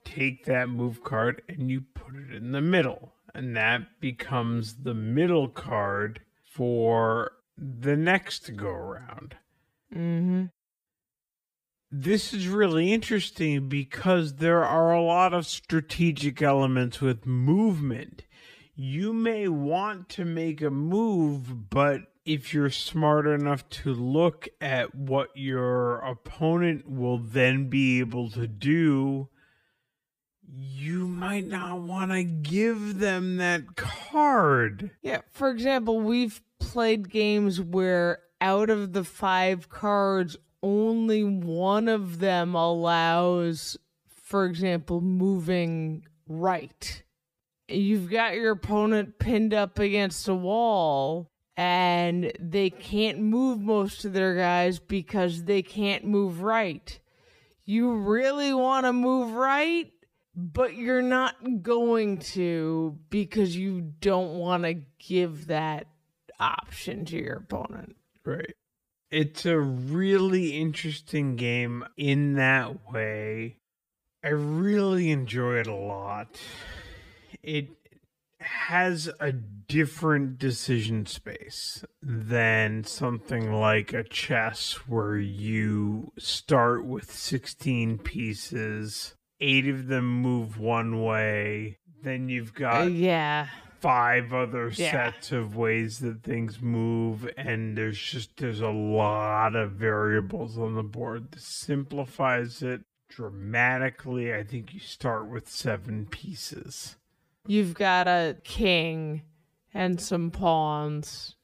take that move card and you put it in the middle, and that becomes the middle card for the next go around. Mm-hmm. This is really interesting because there are a lot of strategic elements with movement. You may want to make a move, but if you're smart enough to look at what your opponent will then be able to do, you might not want to give them that card. Yeah, for example, we've played games where out of the five cards, only one of them allows, for example, moving right. You've got your opponent pinned up against a wall and they can't move most of their guys because they can't move right. You really want to move right, but you're not going to because you don't want to give that option to your opponent. Right. It's a really interesting game in that way. I really enjoy it a lot. It has a different decision space than something like a chess where you start with 16 pieces eight of them move one way then you've got uh, yeah. five other yeah. sets of ways that things move and there's just there's a lot of variables on the board that simplifies it dramatically i think you start with seven pieces you've got a king and some pawns